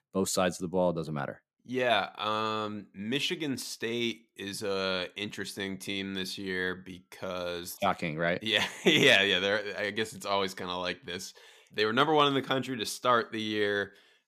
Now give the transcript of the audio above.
both sides of the ball, doesn't matter. Yeah, um, Michigan State is a interesting team this year because shocking, right? Yeah, yeah, yeah, I guess it's always kind of like this. They were number 1 in the country to start the year.